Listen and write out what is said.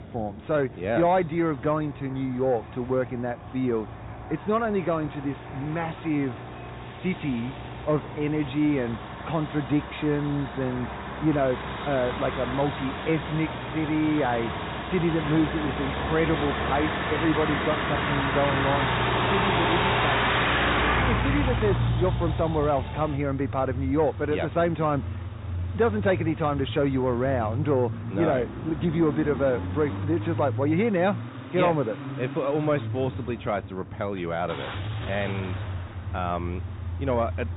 form so yes. the idea of going to new york to work in that field it's not only going to this massive city of energy and contradictions and you know uh, like a multi ethnic city a city that moves at this incredible pace everybody's got something going on a yep. city that isn't saying a city that says you're from somewhere else come here and be part of new york but at yep. the same time doesn't take any time to show you around or, no. you know, give you a bit of a brief, it's just like, well, you're here now, get yeah. on with it. It almost forcibly tries to repel you out of it. And, um, you know,